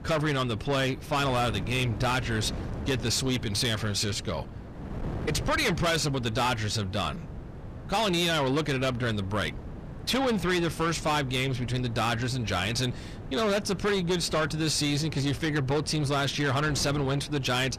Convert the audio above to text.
covering on the play, final out of the game. Dodgers get the sweep in San Francisco. It's pretty impressive what the Dodgers have done. Colin Yee and I were looking it up during the break. Two and three, the first five games between the Dodgers and Giants, and you know that's a pretty good start to this season because you figure both teams last year: 107 wins for the Giants,